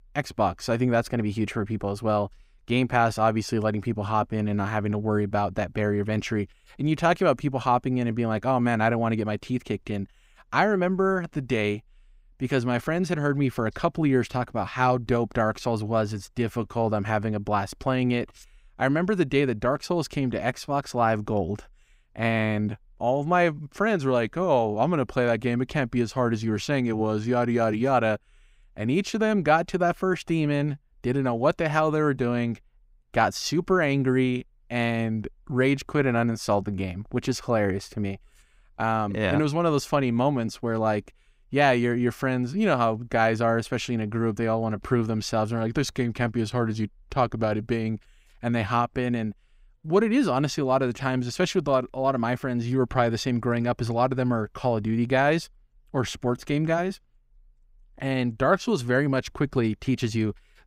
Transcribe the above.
Xbox. So I think that's going to be huge for people as well. Game Pass, obviously, letting people hop in and not having to worry about that barrier of entry. And you talk about people hopping in and being like, oh, man, I don't want to get my teeth kicked in. I remember the day because my friends had heard me for a couple of years talk about how dope dark souls was it's difficult i'm having a blast playing it i remember the day that dark souls came to xbox live gold and all of my friends were like oh i'm going to play that game it can't be as hard as you were saying it was yada yada yada and each of them got to that first demon didn't know what the hell they were doing got super angry and rage quit and uninstalled the game which is hilarious to me um, yeah. and it was one of those funny moments where like yeah, your your friends, you know how guys are, especially in a group. They all want to prove themselves. And they're like, this game can't be as hard as you talk about it being. And they hop in. And what it is, honestly, a lot of the times, especially with a lot of my friends, you were probably the same growing up, is a lot of them are Call of Duty guys or sports game guys. And Dark Souls very much quickly teaches you